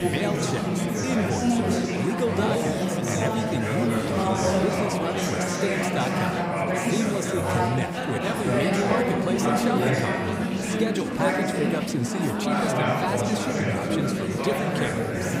Mail checks, invoices, legal documents, and everything you need to keep your business running with Stamps.com seamlessly connect with every major marketplace and shopping cart. Schedule package pickups and see your cheapest and fastest shipping options from different carriers.